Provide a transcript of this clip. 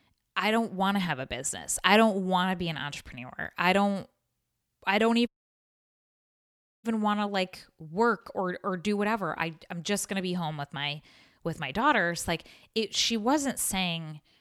I don't want to have a business. I don't want to be an entrepreneur. I don't I don't even want to like work or or do whatever. I, I'm just gonna be home with my with my daughters. Like it she wasn't saying